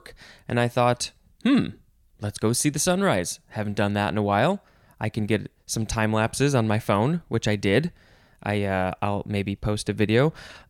and I thought, hmm, let's go see the sunrise. Haven't done that in a while. I can get some time lapses on my phone, which I did. I, uh, I'll maybe post a video